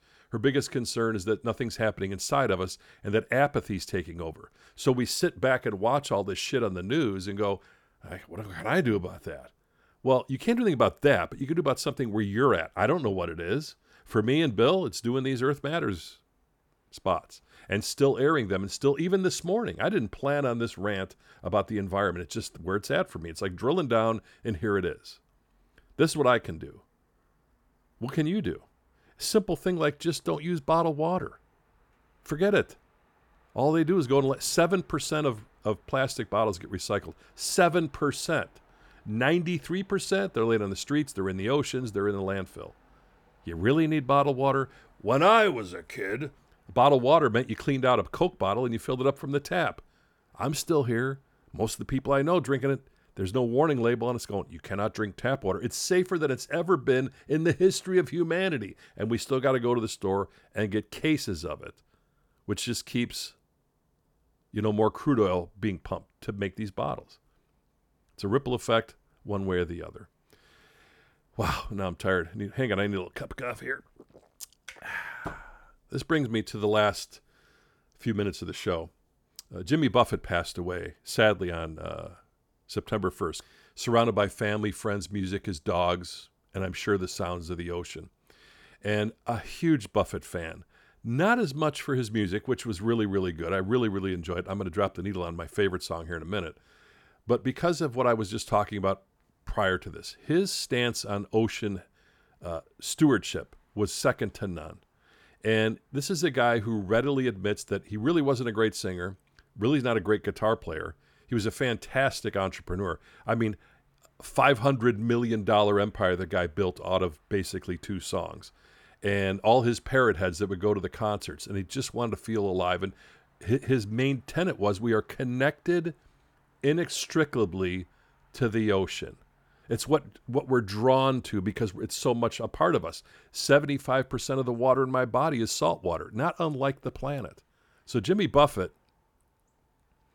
Her biggest concern is that nothing's happening inside of us and that apathy's taking over. So we sit back and watch all this shit on the news and go, What can I do about that? Well, you can't do anything about that, but you can do about something where you're at. I don't know what it is. For me and Bill, it's doing these Earth Matters spots and still airing them. And still, even this morning, I didn't plan on this rant about the environment. It's just where it's at for me. It's like drilling down, and here it is this is what I can do. What can you do? Simple thing like just don't use bottled water. Forget it. All they do is go and let 7% of, of plastic bottles get recycled. 7%. 93%, they're laying on the streets, they're in the oceans, they're in the landfill. You really need bottled water? When I was a kid, bottled water meant you cleaned out a Coke bottle and you filled it up from the tap. I'm still here. Most of the people I know drinking it there's no warning label on it it's going you cannot drink tap water it's safer than it's ever been in the history of humanity and we still got to go to the store and get cases of it which just keeps you know more crude oil being pumped to make these bottles it's a ripple effect one way or the other wow now i'm tired need, hang on i need a little cup of coffee here this brings me to the last few minutes of the show uh, jimmy buffett passed away sadly on uh, September 1st, surrounded by family, friends, music, his dogs, and I'm sure the sounds of the ocean. And a huge Buffett fan. Not as much for his music, which was really, really good. I really, really enjoyed it. I'm going to drop the needle on my favorite song here in a minute. But because of what I was just talking about prior to this, his stance on ocean uh, stewardship was second to none. And this is a guy who readily admits that he really wasn't a great singer, really, he's not a great guitar player. He was a fantastic entrepreneur. I mean, five hundred million dollar empire the guy built out of basically two songs. And all his parrot heads that would go to the concerts. And he just wanted to feel alive. And his main tenet was we are connected inextricably to the ocean. It's what what we're drawn to because it's so much a part of us. 75% of the water in my body is salt water, not unlike the planet. So Jimmy Buffett.